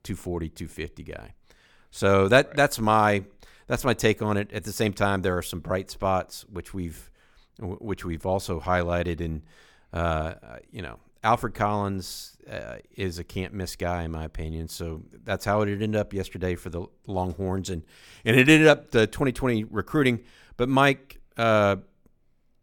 250 guy. So that, right. that's my, that's my take on it. At the same time, there are some bright spots, which we've, which we've also highlighted. And, uh, you know, Alfred Collins, uh, is a can't miss guy, in my opinion. So that's how it ended up yesterday for the Longhorns. And, and it ended up the 2020 recruiting. But Mike, uh,